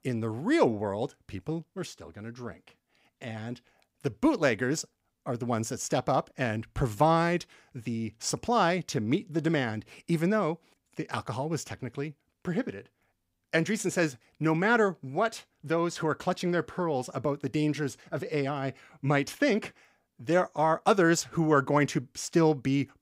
in the real world people are still going to drink and the bootleggers are the ones that step up and provide the supply to meet the demand even though the alcohol was technically prohibited Andreessen says no matter what those who are clutching their pearls about the dangers of AI might think there are others who are going to still be